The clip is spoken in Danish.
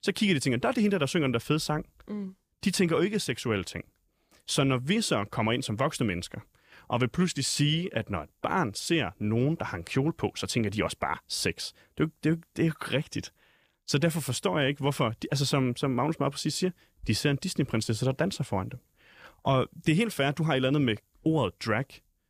så kigger de og tænker, der er det hende, der synger den der fed sang. Mm. De tænker jo ikke seksuelle ting. Så når vi så kommer ind som voksne mennesker, og vil pludselig sige, at når et barn ser nogen, der har en kjole på, så tænker de også bare sex. Det er jo, ikke rigtigt. Så derfor forstår jeg ikke, hvorfor, de, altså som, som, Magnus meget præcis siger, de ser en Disney-prinsesse, der danser foran dem. Og det er helt fair, at du har et eller andet med ordet drag.